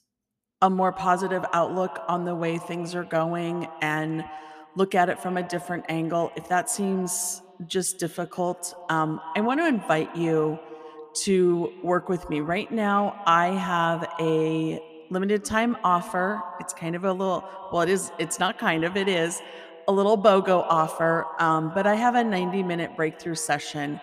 a more positive outlook on the way things are going and look at it from a different angle, if that seems just difficult, um, I want to invite you to work with me. Right now, I have a limited time offer it's kind of a little well it is it's not kind of it is a little bogo offer um but i have a 90 minute breakthrough session